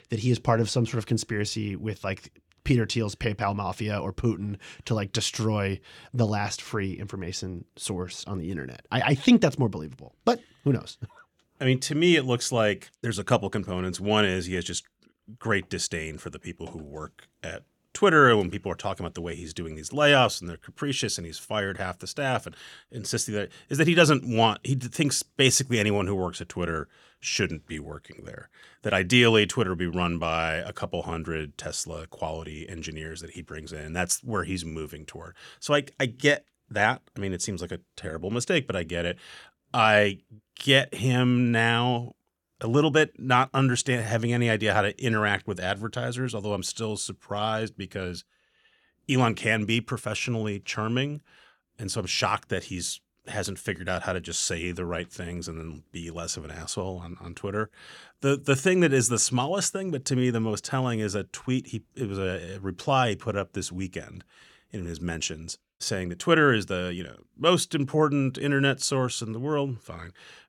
that he is part of some sort of conspiracy with like Peter Thiel's PayPal Mafia or Putin to like destroy the last free information source on the internet. I, I think that's more believable, but who knows? I mean, to me, it looks like there's a couple of components. One is he has just great disdain for the people who work at Twitter. When people are talking about the way he's doing these layoffs and they're capricious, and he's fired half the staff, and insisting that is that he doesn't want he thinks basically anyone who works at Twitter shouldn't be working there. That ideally Twitter would be run by a couple hundred Tesla quality engineers that he brings in. That's where he's moving toward. So I I get that. I mean, it seems like a terrible mistake, but I get it. I get him now a little bit not understand having any idea how to interact with advertisers, although I'm still surprised because Elon can be professionally charming and so I'm shocked that he's hasn't figured out how to just say the right things and then be less of an asshole on, on Twitter. The the thing that is the smallest thing, but to me the most telling, is a tweet he, it was a reply he put up this weekend in his mentions, saying that Twitter is the, you know, most important internet source in the world. Fine.